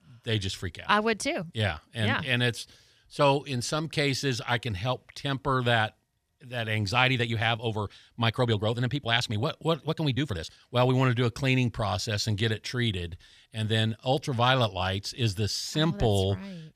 they just freak out. I would too. Yeah. And yeah. and it's so in some cases I can help temper that that anxiety that you have over microbial growth. and then people ask me what what what can we do for this? Well, we want to do a cleaning process and get it treated. And then ultraviolet lights is the simple oh,